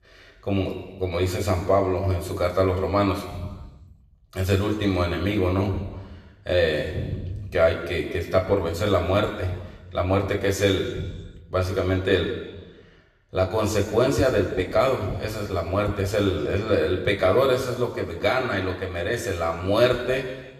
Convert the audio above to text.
como, como dice San Pablo en su carta a los romanos. Es el último enemigo, ¿no? Eh, que hay que, que está por vencer la muerte. La muerte que es el. básicamente el. La consecuencia del pecado, esa es la muerte, es, el, es el, el pecador, eso es lo que gana y lo que merece, la muerte